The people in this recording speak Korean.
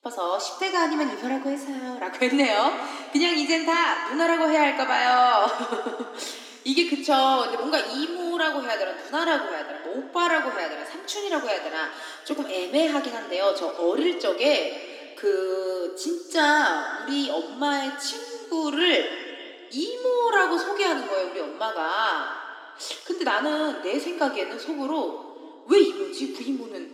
10대가 아니면 이모라고 해서요 라고 했네요. 그냥 이젠 다 누나라고 해야 할까봐요. 이게 그쵸. 근데 뭔가 이모라고 해야 되나 누나라고 해야 되나 뭐 오빠라고 해야 되나 삼촌이라고 해야 되나 조금 애매하긴 한데요. 저 어릴 적에 그 진짜 우리 엄마의 친구를 이모라고 소개하는 거예요. 우리 엄마가. 근데 나는 내 생각에는 속으로 왜 이모지? 우리 이모는